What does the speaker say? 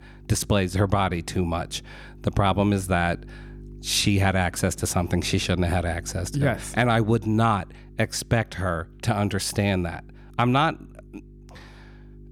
displays her body too much. The problem is that she had access to something she shouldn't have had access to. Yes. And I would not expect her to understand that. I'm not,